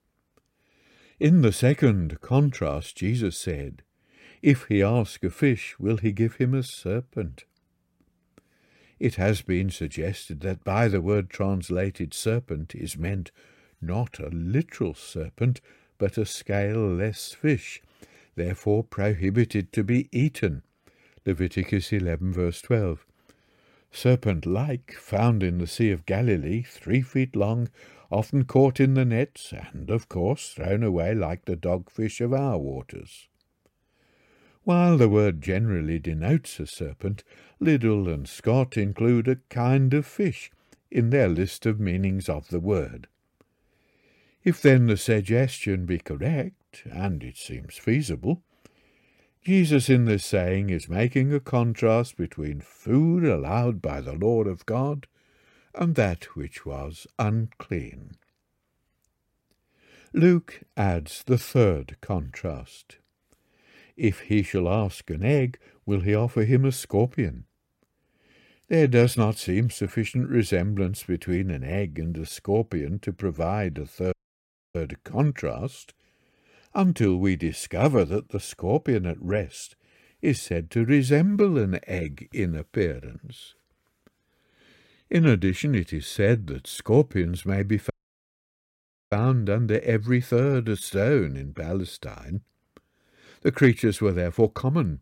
in the second contrast jesus said if he ask a fish will he give him a serpent it has been suggested that by the word translated serpent is meant not a literal serpent but a scale less fish therefore prohibited to be eaten leviticus 11 verse 12 serpent like found in the sea of galilee 3 feet long Often caught in the nets and, of course, thrown away like the dogfish of our waters. While the word generally denotes a serpent, Liddell and Scott include a kind of fish in their list of meanings of the word. If then the suggestion be correct, and it seems feasible, Jesus in this saying is making a contrast between food allowed by the Lord of God. And that which was unclean. Luke adds the third contrast. If he shall ask an egg, will he offer him a scorpion? There does not seem sufficient resemblance between an egg and a scorpion to provide a third contrast, until we discover that the scorpion at rest is said to resemble an egg in appearance. In addition it is said that scorpions may be found under every third a stone in palestine the creatures were therefore common